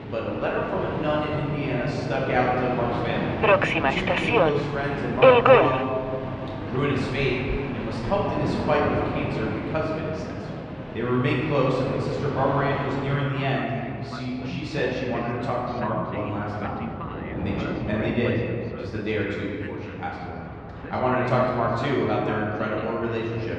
but a letter from a nun in Indiana stuck out to Mark's family. The two became close friends, and Mark grew up, grew in his faith, and was helped in his fight with cancer because of it. He says they remained close, and when Sister Barbara Ann was nearing the end, she, she said she wanted to talk to Mark one last time, and they ju- and they did just a day or two before she passed away. I wanted to talk to Mark too about their incredible relationship.